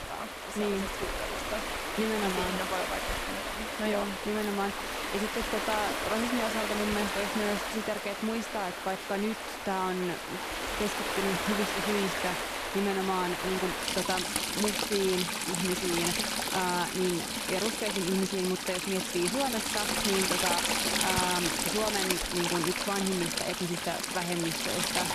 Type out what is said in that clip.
kuin sellaisesta niin. huutelusta. Nimenomaan. Ja siihen on paljon vaikeampi mennä väliin. No joo, joo, nimenomaan. Ja sitten tota, rasismin osalta mun mielestä olisi myös tosi tärkeää muistaa, että vaikka nyt tämä on keskittynyt hyvistä syistä nimenomaan niinku, tota, mustiin ihmisiin äh, niin, ja ruskeisiin ihmisiin, mutta jos miettii Suomessa, niin tota, äh, Suomen niinku, yksi vanhimmista etnisistä vähemmistöistä